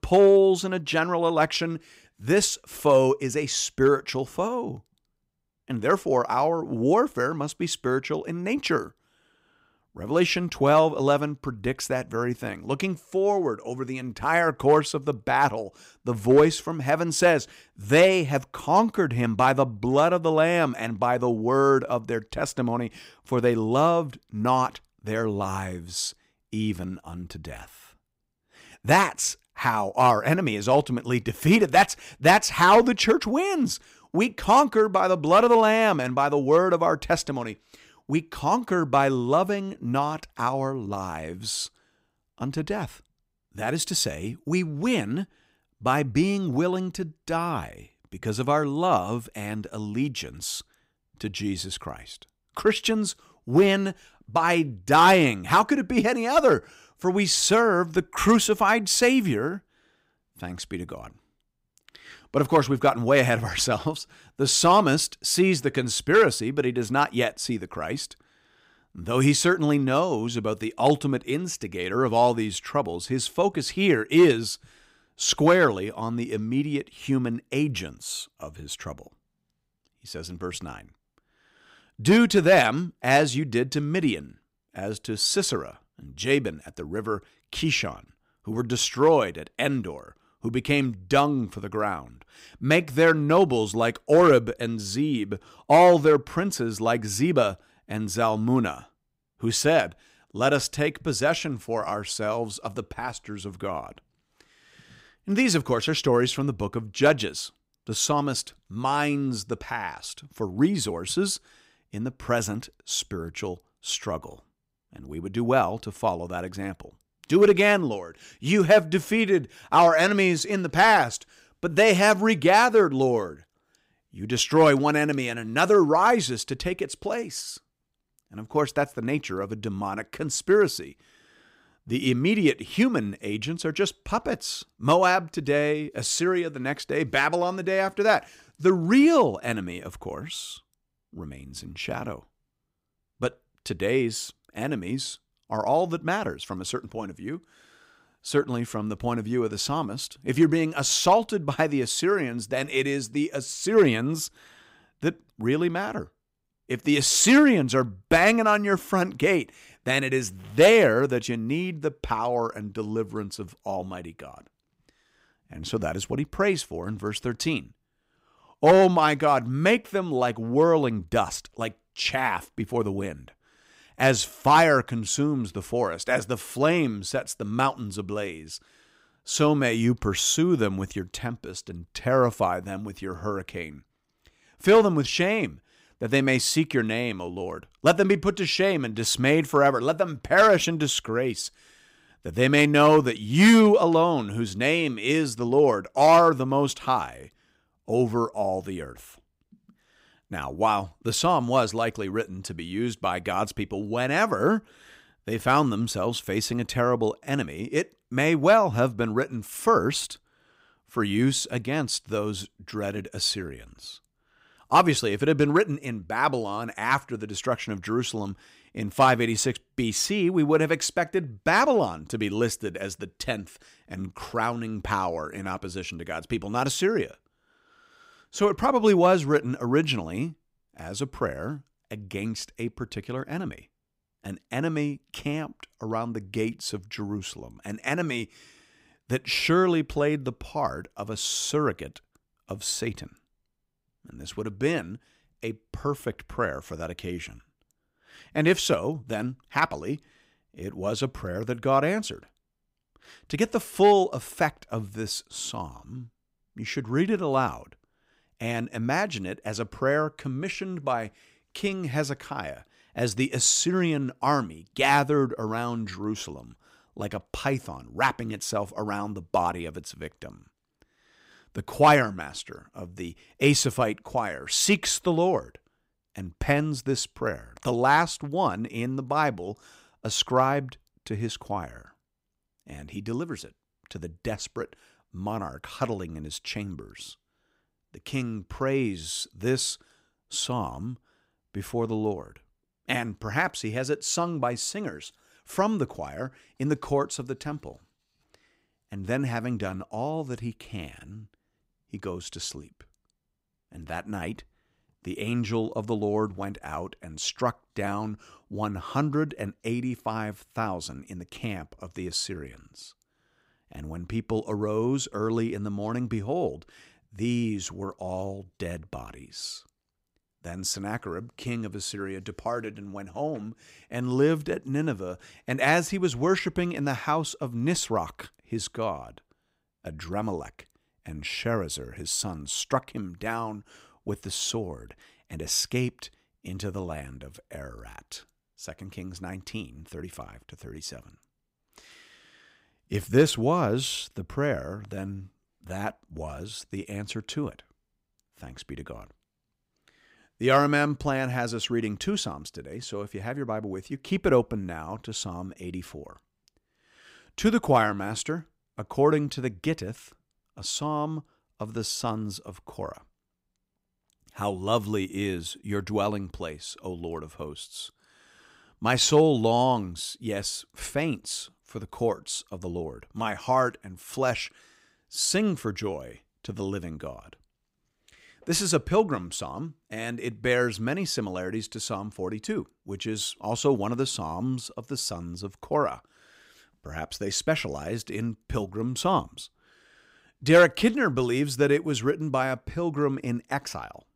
polls in a general election. This foe is a spiritual foe. And therefore, our warfare must be spiritual in nature. Revelation 12, 11 predicts that very thing. Looking forward over the entire course of the battle, the voice from heaven says, They have conquered him by the blood of the Lamb and by the word of their testimony, for they loved not their lives even unto death. That's how our enemy is ultimately defeated. That's, that's how the church wins. We conquer by the blood of the Lamb and by the word of our testimony. We conquer by loving not our lives unto death. That is to say, we win by being willing to die because of our love and allegiance to Jesus Christ. Christians win by dying. How could it be any other? For we serve the crucified Savior. Thanks be to God. But of course, we've gotten way ahead of ourselves. The psalmist sees the conspiracy, but he does not yet see the Christ. Though he certainly knows about the ultimate instigator of all these troubles, his focus here is squarely on the immediate human agents of his trouble. He says in verse 9 Do to them as you did to Midian, as to Sisera and Jabin at the river Kishon, who were destroyed at Endor who became dung for the ground, make their nobles like Oreb and Zeb, all their princes like Zeba and Zalmunna, who said, let us take possession for ourselves of the pastors of God. And these, of course, are stories from the book of Judges. The psalmist mines the past for resources in the present spiritual struggle, and we would do well to follow that example. Do it again, Lord. You have defeated our enemies in the past, but they have regathered, Lord. You destroy one enemy, and another rises to take its place. And of course, that's the nature of a demonic conspiracy. The immediate human agents are just puppets Moab today, Assyria the next day, Babylon the day after that. The real enemy, of course, remains in shadow. But today's enemies. Are all that matters from a certain point of view, certainly from the point of view of the psalmist. If you're being assaulted by the Assyrians, then it is the Assyrians that really matter. If the Assyrians are banging on your front gate, then it is there that you need the power and deliverance of Almighty God. And so that is what he prays for in verse 13. Oh my God, make them like whirling dust, like chaff before the wind. As fire consumes the forest, as the flame sets the mountains ablaze, so may you pursue them with your tempest and terrify them with your hurricane. Fill them with shame, that they may seek your name, O Lord. Let them be put to shame and dismayed forever. Let them perish in disgrace, that they may know that you alone, whose name is the Lord, are the Most High over all the earth. Now, while the Psalm was likely written to be used by God's people whenever they found themselves facing a terrible enemy, it may well have been written first for use against those dreaded Assyrians. Obviously, if it had been written in Babylon after the destruction of Jerusalem in 586 BC, we would have expected Babylon to be listed as the tenth and crowning power in opposition to God's people, not Assyria. So it probably was written originally as a prayer against a particular enemy, an enemy camped around the gates of Jerusalem, an enemy that surely played the part of a surrogate of Satan. And this would have been a perfect prayer for that occasion. And if so, then happily, it was a prayer that God answered. To get the full effect of this psalm, you should read it aloud. And imagine it as a prayer commissioned by King Hezekiah as the Assyrian army gathered around Jerusalem like a python wrapping itself around the body of its victim. The choir master of the Asaphite choir seeks the Lord and pens this prayer, the last one in the Bible ascribed to his choir, and he delivers it to the desperate monarch huddling in his chambers. The king prays this psalm before the Lord, and perhaps he has it sung by singers from the choir in the courts of the temple. And then, having done all that he can, he goes to sleep. And that night the angel of the Lord went out and struck down one hundred and eighty-five thousand in the camp of the Assyrians. And when people arose early in the morning, behold, these were all dead bodies. Then Sennacherib, king of Assyria, departed and went home and lived at Nineveh. And as he was worshiping in the house of Nisroch, his god, Adramelech, and Sherazer, his son, struck him down with the sword and escaped into the land of Ararat. 2 Kings nineteen thirty-five to 37 If this was the prayer, then that was the answer to it thanks be to god the r m m plan has us reading two psalms today so if you have your bible with you keep it open now to psalm 84. to the choir master according to the gittith a psalm of the sons of korah. how lovely is your dwelling place o lord of hosts my soul longs yes faints for the courts of the lord my heart and flesh. Sing for joy to the living God. This is a pilgrim psalm, and it bears many similarities to Psalm 42, which is also one of the psalms of the sons of Korah. Perhaps they specialized in pilgrim psalms. Derek Kidner believes that it was written by a pilgrim in exile.